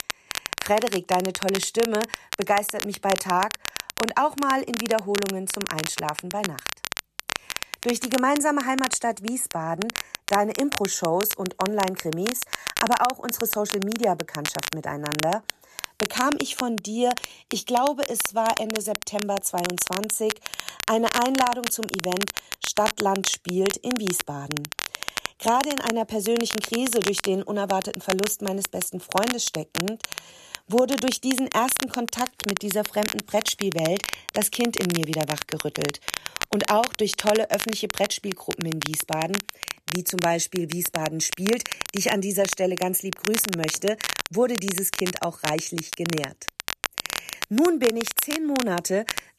Frederik, deine tolle Stimme begeistert mich bei Tag und auch mal in Wiederholungen zum Einschlafen bei Nacht. Durch die gemeinsame Heimatstadt Wiesbaden, deine Impro-Shows und Online-Krimis, aber auch unsere Social-Media-Bekanntschaft miteinander, bekam ich von dir, ich glaube, es war Ende September 22, eine Einladung zum Event Stadtland spielt in Wiesbaden. Gerade in einer persönlichen Krise durch den unerwarteten Verlust meines besten Freundes steckend, wurde durch diesen ersten Kontakt mit dieser fremden Brettspielwelt das Kind in mir wieder wachgerüttelt. Und auch durch tolle öffentliche Brettspielgruppen in Wiesbaden, wie zum Beispiel Wiesbaden spielt, die ich an dieser Stelle ganz lieb grüßen möchte, wurde dieses Kind auch reichlich genährt. Nun bin ich zehn Monate,